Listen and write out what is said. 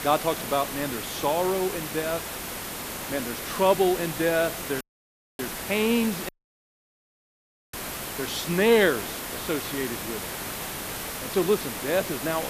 God talks about, man, there's sorrow in death, man, there's trouble in death, there, there's pains in There's snares associated with it. And so listen, death is now